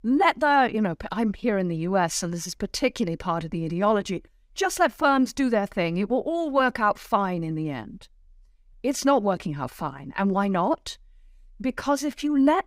Let the, you know, I'm here in the US, and this is particularly part of the ideology. Just let firms do their thing. It will all work out fine in the end. It's not working out fine. And why not? Because if you